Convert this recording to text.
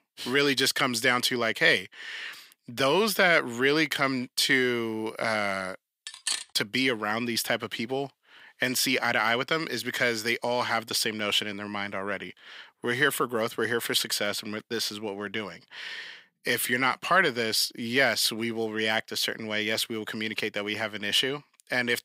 really just comes down to like hey those that really come to uh, to be around these type of people and see eye to eye with them is because they all have the same notion in their mind already we're here for growth we're here for success and this is what we're doing if you're not part of this, yes, we will react a certain way. Yes, we will communicate that we have an issue. And if